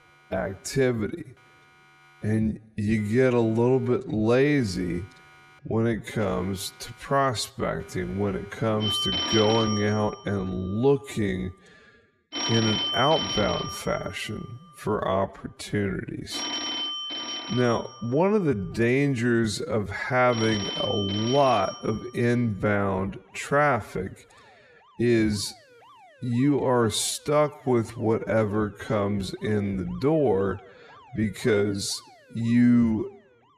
activity. And you get a little bit lazy when it comes to prospecting, when it comes to going out and looking in an outbound fashion for opportunities. Now, one of the dangers of having a lot of inbound traffic is you are stuck with whatever comes in the door because you